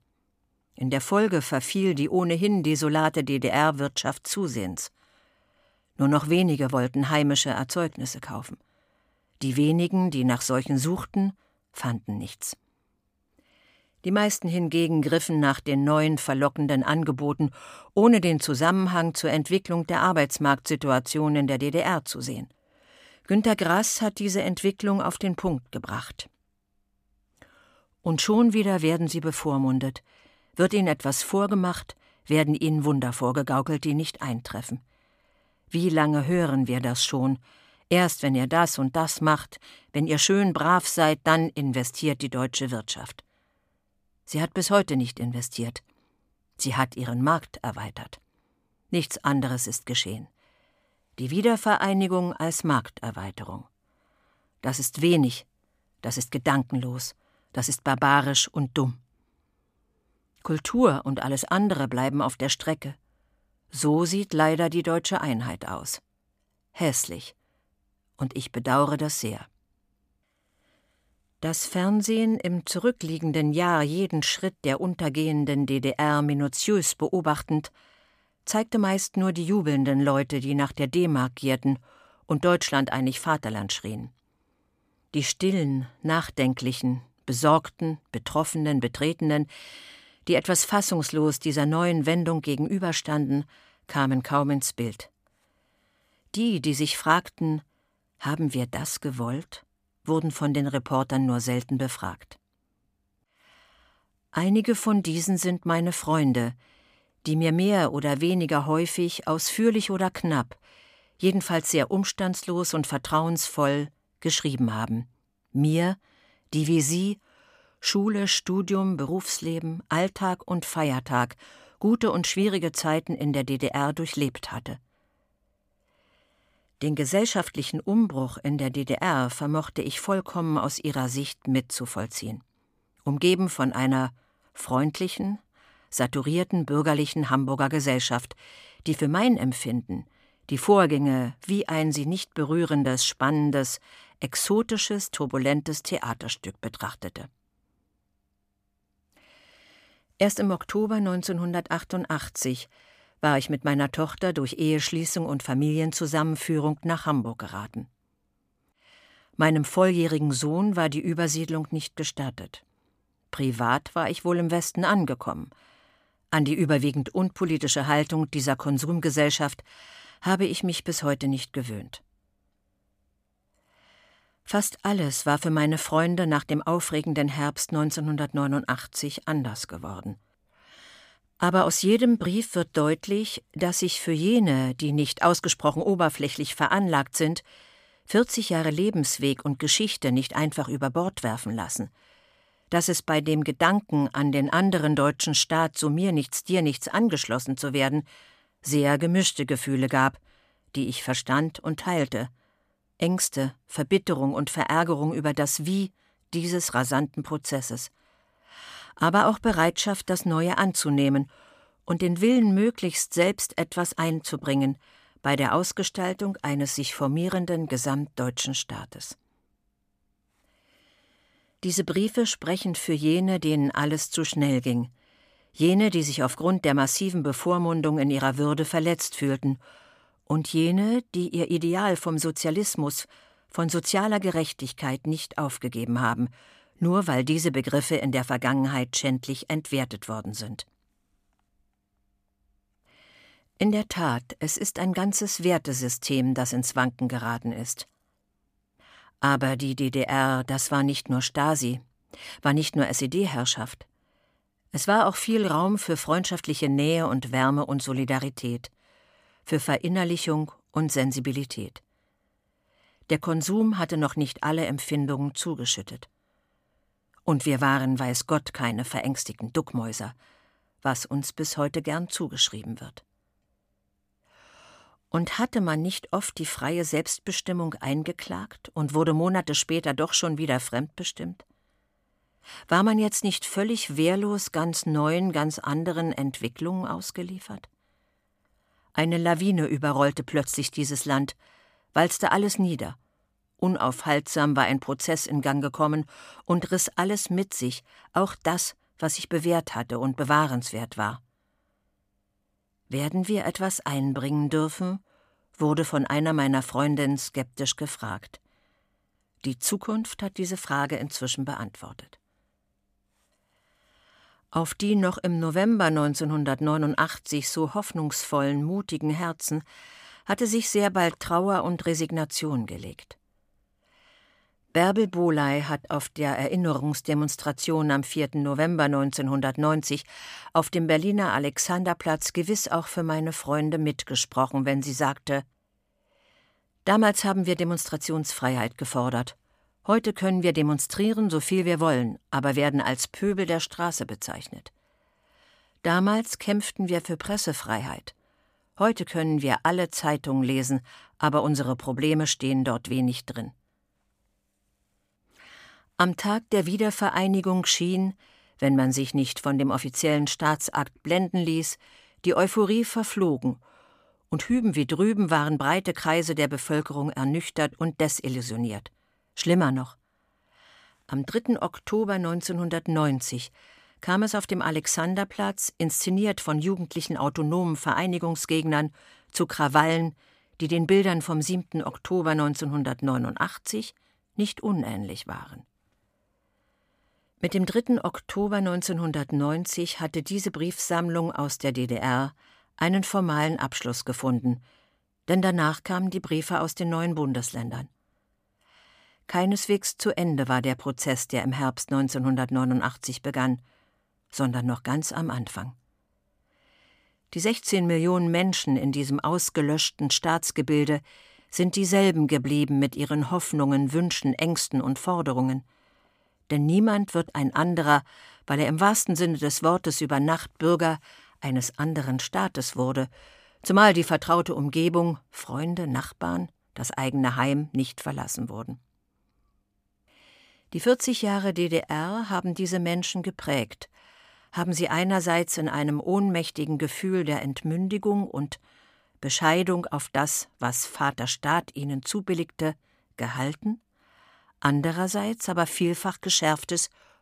In der Folge verfiel die ohnehin desolate DDR-Wirtschaft zusehends. Nur noch wenige wollten heimische Erzeugnisse kaufen. Die wenigen, die nach solchen suchten, fanden nichts. Die meisten hingegen griffen nach den neuen verlockenden Angeboten, ohne den Zusammenhang zur Entwicklung der Arbeitsmarktsituation in der DDR zu sehen. Günter Grass hat diese Entwicklung auf den Punkt gebracht. Und schon wieder werden sie bevormundet. Wird ihnen etwas vorgemacht, werden ihnen Wunder vorgegaukelt, die nicht eintreffen. Wie lange hören wir das schon? Erst wenn ihr das und das macht, wenn ihr schön brav seid, dann investiert die deutsche Wirtschaft. Sie hat bis heute nicht investiert. Sie hat ihren Markt erweitert. Nichts anderes ist geschehen. Die Wiedervereinigung als Markterweiterung. Das ist wenig, das ist gedankenlos, das ist barbarisch und dumm. Kultur und alles andere bleiben auf der Strecke, so sieht leider die deutsche Einheit aus. Hässlich. Und ich bedaure das sehr. Das Fernsehen im zurückliegenden Jahr jeden Schritt der untergehenden DDR minutiös beobachtend, zeigte meist nur die jubelnden Leute, die nach der D-markierten und Deutschland einig Vaterland schrien. Die stillen, nachdenklichen, besorgten, betroffenen, betretenen, die etwas fassungslos dieser neuen Wendung gegenüberstanden, kamen kaum ins Bild. Die, die sich fragten, haben wir das gewollt? wurden von den Reportern nur selten befragt. Einige von diesen sind meine Freunde, die mir mehr oder weniger häufig, ausführlich oder knapp, jedenfalls sehr umstandslos und vertrauensvoll, geschrieben haben. Mir, die wie sie, Schule, Studium, Berufsleben, Alltag und Feiertag, gute und schwierige Zeiten in der DDR durchlebt hatte. Den gesellschaftlichen Umbruch in der DDR vermochte ich vollkommen aus ihrer Sicht mitzuvollziehen, umgeben von einer freundlichen, saturierten, bürgerlichen Hamburger Gesellschaft, die für mein Empfinden die Vorgänge wie ein sie nicht berührendes, spannendes, exotisches, turbulentes Theaterstück betrachtete. Erst im Oktober 1988 war ich mit meiner Tochter durch Eheschließung und Familienzusammenführung nach Hamburg geraten. Meinem volljährigen Sohn war die Übersiedlung nicht gestattet. Privat war ich wohl im Westen angekommen. An die überwiegend unpolitische Haltung dieser Konsumgesellschaft habe ich mich bis heute nicht gewöhnt fast alles war für meine freunde nach dem aufregenden herbst 1989 anders geworden aber aus jedem brief wird deutlich dass ich für jene die nicht ausgesprochen oberflächlich veranlagt sind 40 jahre lebensweg und geschichte nicht einfach über bord werfen lassen dass es bei dem gedanken an den anderen deutschen staat so mir nichts dir nichts angeschlossen zu werden sehr gemischte gefühle gab die ich verstand und teilte Ängste, Verbitterung und Verärgerung über das Wie dieses rasanten Prozesses, aber auch Bereitschaft, das Neue anzunehmen und den Willen möglichst selbst etwas einzubringen bei der Ausgestaltung eines sich formierenden gesamtdeutschen Staates. Diese Briefe sprechen für jene, denen alles zu schnell ging, jene, die sich aufgrund der massiven Bevormundung in ihrer Würde verletzt fühlten, und jene, die ihr Ideal vom Sozialismus, von sozialer Gerechtigkeit nicht aufgegeben haben, nur weil diese Begriffe in der Vergangenheit schändlich entwertet worden sind. In der Tat, es ist ein ganzes Wertesystem, das ins Wanken geraten ist. Aber die DDR, das war nicht nur Stasi, war nicht nur SED Herrschaft. Es war auch viel Raum für freundschaftliche Nähe und Wärme und Solidarität, für Verinnerlichung und Sensibilität. Der Konsum hatte noch nicht alle Empfindungen zugeschüttet. Und wir waren, weiß Gott, keine verängstigten Duckmäuser, was uns bis heute gern zugeschrieben wird. Und hatte man nicht oft die freie Selbstbestimmung eingeklagt und wurde Monate später doch schon wieder fremdbestimmt? War man jetzt nicht völlig wehrlos ganz neuen, ganz anderen Entwicklungen ausgeliefert? Eine Lawine überrollte plötzlich dieses Land, walzte alles nieder, unaufhaltsam war ein Prozess in Gang gekommen und riss alles mit sich, auch das, was sich bewährt hatte und bewahrenswert war. Werden wir etwas einbringen dürfen? wurde von einer meiner Freundin skeptisch gefragt. Die Zukunft hat diese Frage inzwischen beantwortet. Auf die noch im November 1989 so hoffnungsvollen, mutigen Herzen hatte sich sehr bald Trauer und Resignation gelegt. Bärbel Boley hat auf der Erinnerungsdemonstration am 4. November 1990 auf dem Berliner Alexanderplatz gewiss auch für meine Freunde mitgesprochen, wenn sie sagte: Damals haben wir Demonstrationsfreiheit gefordert. Heute können wir demonstrieren, so viel wir wollen, aber werden als Pöbel der Straße bezeichnet. Damals kämpften wir für Pressefreiheit. Heute können wir alle Zeitungen lesen, aber unsere Probleme stehen dort wenig drin. Am Tag der Wiedervereinigung schien, wenn man sich nicht von dem offiziellen Staatsakt blenden ließ, die Euphorie verflogen, und hüben wie drüben waren breite Kreise der Bevölkerung ernüchtert und desillusioniert. Schlimmer noch, am 3. Oktober 1990 kam es auf dem Alexanderplatz, inszeniert von jugendlichen autonomen Vereinigungsgegnern, zu Krawallen, die den Bildern vom 7. Oktober 1989 nicht unähnlich waren. Mit dem 3. Oktober 1990 hatte diese Briefsammlung aus der DDR einen formalen Abschluss gefunden, denn danach kamen die Briefe aus den neuen Bundesländern. Keineswegs zu Ende war der Prozess, der im Herbst 1989 begann, sondern noch ganz am Anfang. Die 16 Millionen Menschen in diesem ausgelöschten Staatsgebilde sind dieselben geblieben mit ihren Hoffnungen, Wünschen, Ängsten und Forderungen. Denn niemand wird ein anderer, weil er im wahrsten Sinne des Wortes über Nacht Bürger eines anderen Staates wurde, zumal die vertraute Umgebung, Freunde, Nachbarn, das eigene Heim nicht verlassen wurden. Die 40 Jahre DDR haben diese Menschen geprägt, haben sie einerseits in einem ohnmächtigen Gefühl der Entmündigung und Bescheidung auf das, was Vater Staat ihnen zubilligte, gehalten, andererseits aber vielfach geschärftes